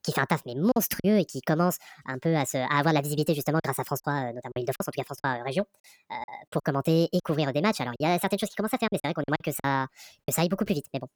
qui fait un taf, mais monstrueux et qui commence un peu à, se, à avoir de la visibilité justement grâce à France 3, notamment île de france en tout cas France 3 Région, euh, pour commenter et couvrir des matchs. Alors il y a certaines choses qui commencent à faire, mais c'est vrai qu'on aimerait que ça, que ça aille beaucoup plus vite. Mais bon,